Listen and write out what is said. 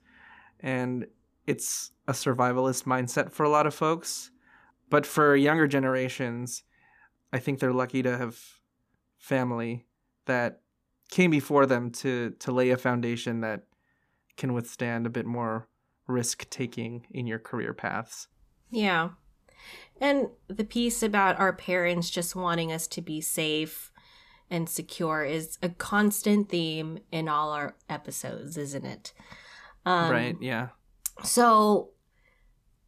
and it's a survivalist mindset for a lot of folks. But for younger generations. I think they're lucky to have family that came before them to, to lay a foundation that can withstand a bit more risk taking in your career paths. Yeah. And the piece about our parents just wanting us to be safe and secure is a constant theme in all our episodes, isn't it? Um, right. Yeah. So